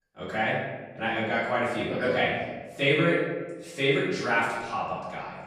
Okay. And I, have got quite a few. Okay. okay. Favorite, favorite draft pop-up guy